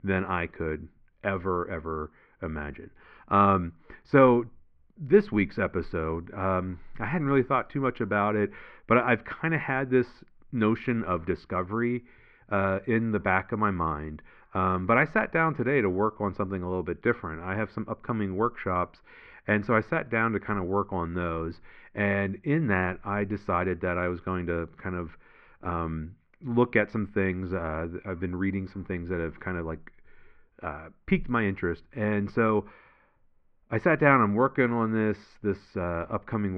than I could ever, ever imagine. Um, so, this week's episode, um, I hadn't really thought too much about it, but I've kind of had this notion of discovery uh, in the back of my mind. Um, but I sat down today to work on something a little bit different. I have some upcoming workshops, and so I sat down to kind of work on those. And in that, I decided that I was going to kind of um, Look at some things. Uh, I've been reading some things that have kind of like uh, piqued my interest, and so I sat down. I'm working on this this uh, upcoming